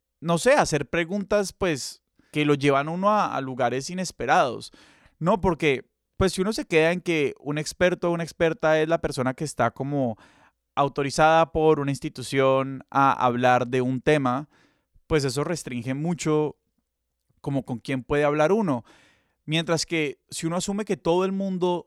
no sé hacer preguntas pues que lo llevan uno a, a lugares inesperados no porque pues si uno se queda en que un experto o una experta es la persona que está como autorizada por una institución a hablar de un tema pues eso restringe mucho como con quién puede hablar uno mientras que si uno asume que todo el mundo